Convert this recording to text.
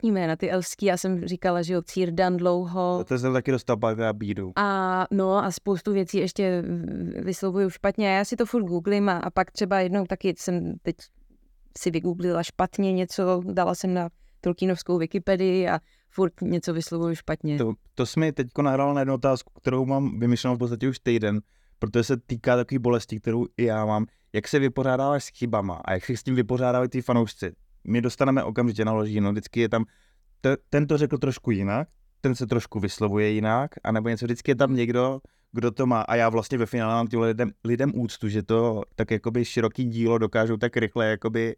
jména, na ty elský, já jsem říkala, že jo, Círdan dlouho. A to je taky dost baví a bídu. A no, a spoustu věcí ještě vyslovuju špatně a já si to furt googlím a, a pak třeba jednou taky jsem teď si vygooglila špatně něco, dala jsem na tulkinovskou Wikipedii a furt něco vyslovuje špatně. To, to teď mi teďko nahrál na jednu otázku, kterou mám vymyšlenou v podstatě už týden, protože se týká takové bolesti, kterou i já mám. Jak se vypořádáváš s chybama a jak se s tím vypořádávají ty tí fanoušci? My dostaneme okamžitě na loží, no vždycky je tam, t- ten to řekl trošku jinak, ten se trošku vyslovuje jinak, anebo něco, vždycky je tam někdo, kdo to má. A já vlastně ve finále mám těm lidem, lidem, úctu, že to tak jakoby široký dílo dokážou tak rychle jakoby